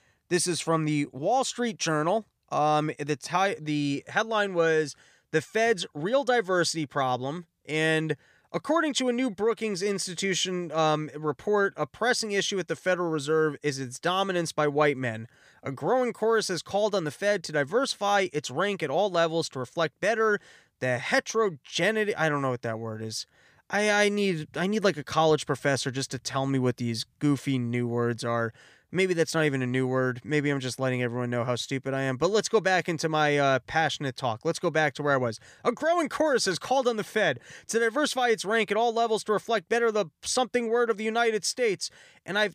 This is from the Wall Street Journal. Um, the, ty- the headline was The Fed's Real Diversity Problem. And according to a new Brookings Institution um, report, a pressing issue at the Federal Reserve is its dominance by white men. A growing chorus has called on the Fed to diversify its rank at all levels to reflect better. The heterogeneity. I don't know what that word is. I, I need, I need like a college professor just to tell me what these goofy new words are. Maybe that's not even a new word. Maybe I'm just letting everyone know how stupid I am. But let's go back into my uh, passionate talk. Let's go back to where I was. A growing chorus has called on the Fed to diversify its rank at all levels to reflect better the something word of the United States. And I